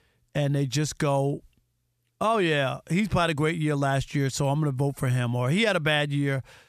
and they just go, oh yeah, he's had a great year last year, so I'm going to vote for him, or he had a bad year,